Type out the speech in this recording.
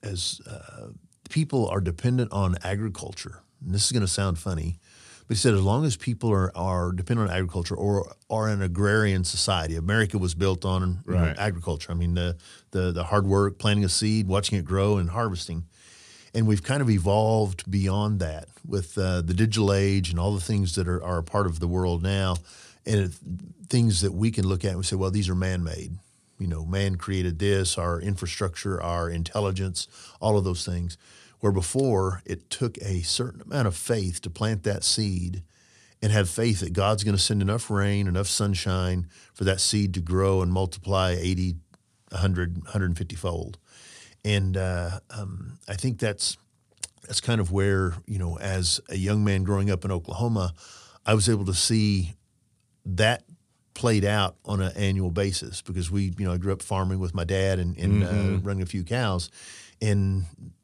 as uh, people are dependent on agriculture, and this is going to sound funny. But he Said, as long as people are, are dependent on agriculture or are an agrarian society, America was built on right. know, agriculture. I mean, the, the the hard work planting a seed, watching it grow, and harvesting. And we've kind of evolved beyond that with uh, the digital age and all the things that are, are a part of the world now. And it, things that we can look at and we say, well, these are man made. You know, man created this, our infrastructure, our intelligence, all of those things where before it took a certain amount of faith to plant that seed and have faith that God's going to send enough rain, enough sunshine for that seed to grow and multiply 80, 100, 150-fold. And uh, um, I think that's that's kind of where, you know, as a young man growing up in Oklahoma, I was able to see that played out on an annual basis because we, you know, I grew up farming with my dad and, and mm-hmm. uh, running a few cows. And